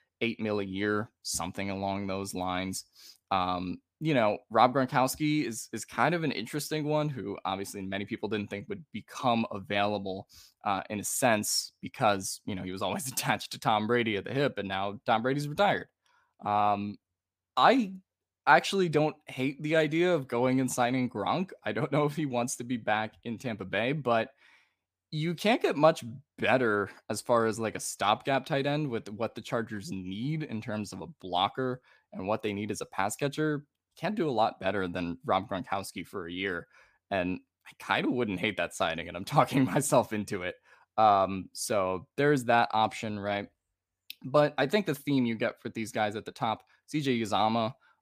eight mil a year something along those lines um, you know, Rob Gronkowski is is kind of an interesting one. Who obviously many people didn't think would become available uh, in a sense because you know he was always attached to Tom Brady at the hip, and now Tom Brady's retired. Um, I actually don't hate the idea of going and signing Gronk. I don't know if he wants to be back in Tampa Bay, but you can't get much better as far as like a stopgap tight end with what the Chargers need in terms of a blocker. And what they need is a pass catcher. Can't do a lot better than Rob Gronkowski for a year, and I kind of wouldn't hate that signing. And I'm talking myself into it. Um, so there's that option, right? But I think the theme you get for these guys at the top: CJ Yuzama,